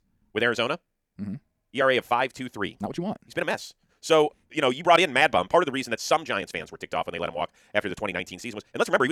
with Arizona. Mm-hmm. ERA of 5.23. Not what you want. He's been a mess. So, you know, you brought in Mad Bum, part of the reason that some Giants fans were ticked off when they let him walk after the 2019 season was, and let's remember he